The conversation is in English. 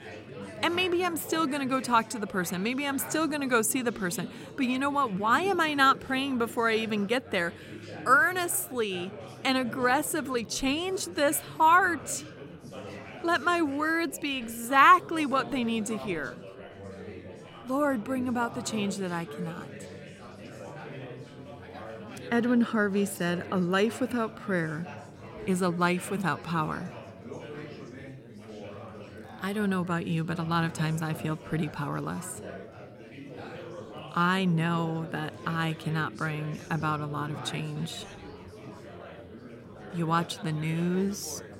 And maybe I'm still going to go talk to the person. Maybe I'm still going to go see the person. But you know what? Why am I not praying before I even get there? Earnestly and aggressively, change this heart. Let my words be exactly what they need to hear. Lord bring about the change that I cannot. Edwin Harvey said, a life without prayer is a life without power. I don't know about you, but a lot of times I feel pretty powerless. I know that I cannot bring about a lot of change. You watch the news,